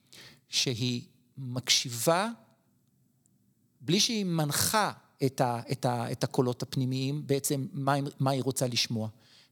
שהיא מקשיבה בלי שהיא מנחה את, ה, את, ה, את הקולות הפנימיים, בעצם מה, מה היא רוצה לשמוע.